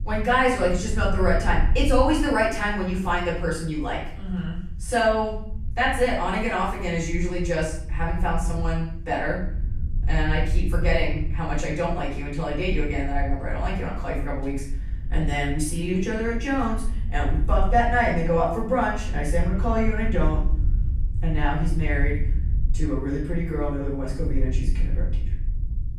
When guys are like, it's just not the right time. It's always the right time when you find the person you like. Mm-hmm. So that's it. On again, off again is usually just haven't found someone better. And I keep forgetting how much I don't like you until I date you again. That I remember I don't like you and I'll call you for a couple of weeks. And then we see each other at Jones and we fuck that night and then go out for brunch. And I say, I'm going to call you and I don't. And now he's married to a really pretty girl and they live in West Covina and she's a kindergarten teacher.